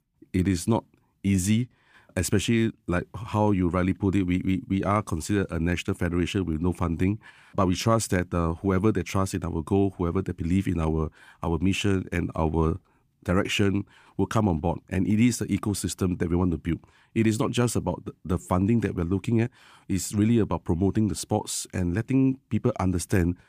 It is not easy, especially like how you rightly put it, we we, we are considered a national federation with no funding. But we trust that uh, whoever they trust in our goal, whoever they believe in our our mission and our direction will come on board. And it is the ecosystem that we want to build. It is not just about the funding that we're looking at. It's really about promoting the sports and letting people understand